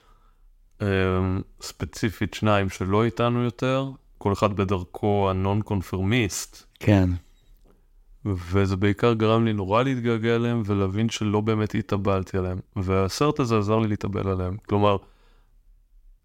ספציפית um, שניים שלא איתנו יותר, כל אחד בדרכו הנון קונפורמיסט. כן. וזה בעיקר גרם לי נורא להתגעגע אליהם ולהבין שלא באמת התאבלתי עליהם. והסרט הזה עזר לי להתאבל עליהם. כלומר,